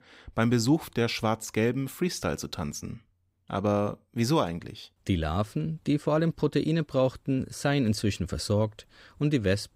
beim Besuch der Schwarz-Gelben Freestyle zu tanzen. Aber wieso eigentlich? Die Larven, die vor allem Proteine brauchten, seien inzwischen versorgt und die